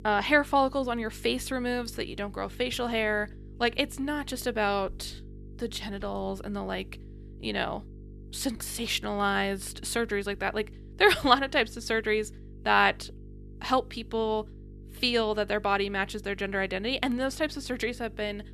uh, hair follicles on your face removed so that you don't grow facial hair. Like it's not just about the genitals and the like. You know, sensationalized surgeries like that. Like there are a lot of types of surgeries that help people feel that their body matches their gender identity, and those types of surgeries have been